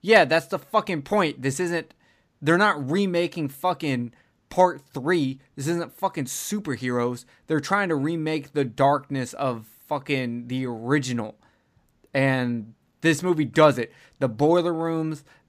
yeah, that's the fucking point. This isn't. They're not remaking fucking part three. This isn't fucking superheroes. They're trying to remake the darkness of fucking the original. And. This movie does it. The boiler rooms,